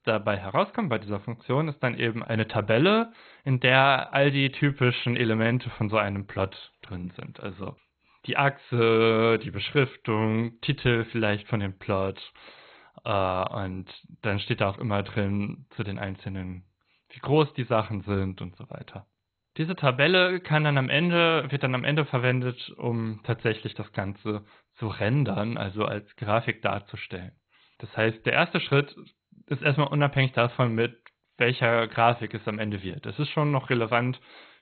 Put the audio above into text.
dabei herauskommt bei dieser Funktion ist dann eben eine Tabelle, in der all die typischen Elemente von so einem Plot drin sind. Also die Achse, die Beschriftung, Titel vielleicht von dem Plot uh, und dann steht da auch immer drin zu den einzelnen, wie groß die Sachen sind und so weiter. Diese Tabelle kann dann am Ende wird dann am Ende verwendet, um tatsächlich das Ganze zu rendern, also als Grafik darzustellen. Das heißt, der erste Schritt ist erstmal unabhängig davon, mit welcher Grafik es am Ende wird. Das ist schon noch relevant.